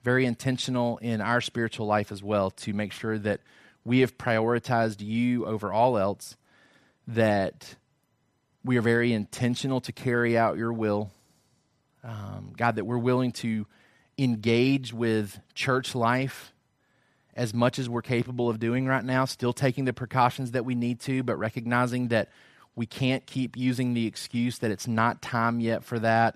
very intentional in our spiritual life as well to make sure that we have prioritized you over all else, that we are very intentional to carry out your will. Um, God, that we're willing to engage with church life as much as we're capable of doing right now, still taking the precautions that we need to, but recognizing that. We can't keep using the excuse that it's not time yet for that.